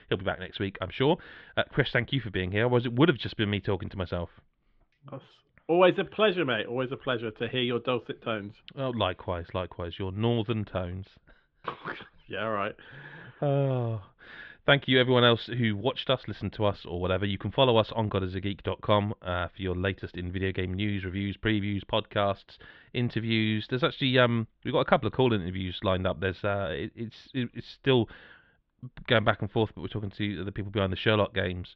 he'll be back next week I'm sure uh, Chris thank you for being here otherwise it would have just been me talking to myself That's always a pleasure mate always a pleasure to hear your dulcet tones oh, likewise likewise your northern tones yeah, all right. Oh, thank you everyone else who watched us, listened to us or whatever. You can follow us on God a uh, for your latest in video game news, reviews, previews, podcasts, interviews. There's actually um, we've got a couple of call cool interviews lined up. There's uh, it, it's it, it's still going back and forth, but we're talking to the people behind the Sherlock games,